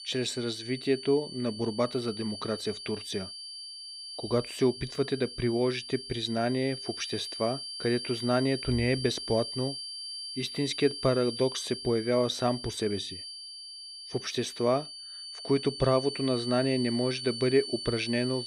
чрез развитието на борбата за демокрация в Турция. Когато се опитвате да приложите признание в общества, където знанието не е безплатно, истинският парадокс се появява сам по себе си. В общества, в които правото на знание не може да бъде упражнено